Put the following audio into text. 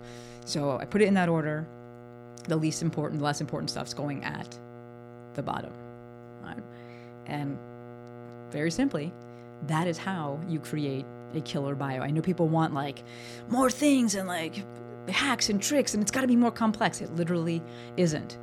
so i put it in that order the least important the less important stuff's going at the bottom right. and very simply that is how you create a killer bio i know people want like more things and like hacks and tricks and it's got to be more complex it literally isn't